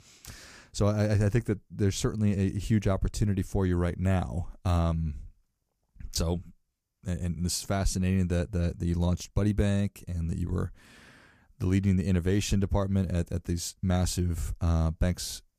so I, I think that there's certainly a huge opportunity for you right now. Um, so and this is fascinating that, that that you launched Buddy Bank and that you were the leading the innovation department at at these massive uh, banks